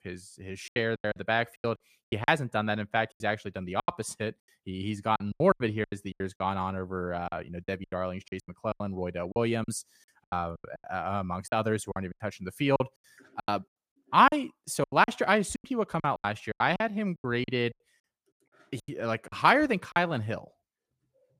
his his share there at the backfield he hasn't done that in fact he's actually done the opposite he, he's gotten more of it here as the years gone on over uh, you know debbie darlings jace mcclellan roy Dell williams uh, uh, amongst others who aren't even touching the field Uh, I so last year I assumed he would come out last year. I had him graded he, like higher than Kylan Hill,